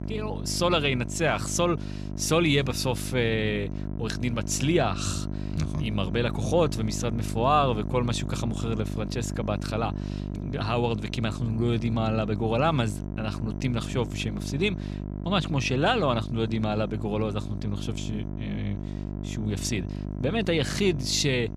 סול הרי ינצח. סול יהיה בסוף עורך דין מצליח, נכון. עם הרבה לקוחות ומשרד מפואר וכל מה שהוא ככה מוכר לפרנצ'סקה בהתחלה. האוורד וכמעט, אנחנו לא יודעים מה עלה בגורלם, אז אנחנו נוטים לחשוב שהם מפסידים. ממש כמו שללו, אנחנו לא יודעים מה עלה בגורלו, אז אנחנו נוטים לחשוב ש... שהוא יפסיד. באמת, היחיד